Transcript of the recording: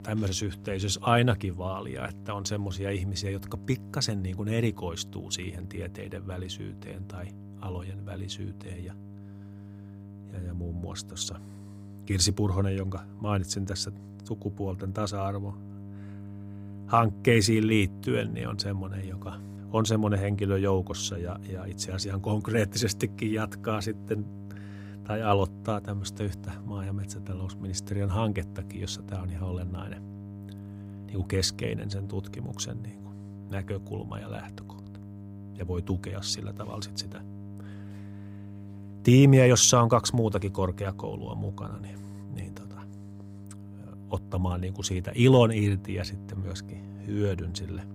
tämmöisessä yhteisössä ainakin vaalia, että on semmoisia ihmisiä, jotka pikkasen niin kuin erikoistuu siihen tieteiden välisyyteen tai alojen välisyyteen ja, ja, ja muun muassa tuossa Kirsi Purhonen, jonka mainitsin tässä sukupuolten tasa arvohankkeisiin hankkeisiin liittyen, niin on semmoinen, joka on semmoinen henkilö joukossa ja, ja itse asiassa ihan konkreettisestikin jatkaa sitten tai aloittaa tämmöistä yhtä maa- ja metsätalousministeriön hankettakin, jossa tämä on ihan olennainen niinku keskeinen sen tutkimuksen niinku näkökulma ja lähtökohta. Ja voi tukea sillä tavalla sit sitä tiimiä, jossa on kaksi muutakin korkeakoulua mukana, niin, niin tota, ottamaan niinku siitä ilon irti ja sitten myöskin hyödyn sille